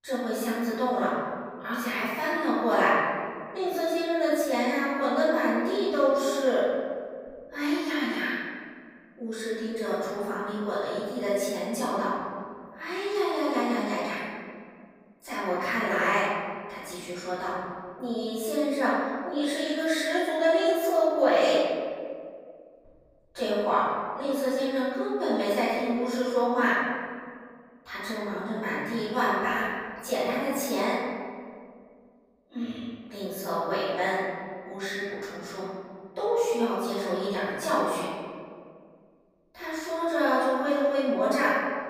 这回箱子动了，而且还翻了过来。吝啬先生的钱呀、啊，滚得满地都是！哎呀呀！巫师盯着厨房里滚了一地的钱叫道：“哎呀呀呀呀呀呀,呀！”在我看来，他继续说道：“你先生，你是一个十足的吝啬鬼。”这会儿，吝啬先生根本没在听巫师说话。他正忙着满地乱扒捡他的钱。嗯，吝啬鬼们，巫师补充说，都需要接受一点教训。他说着就挥了挥魔杖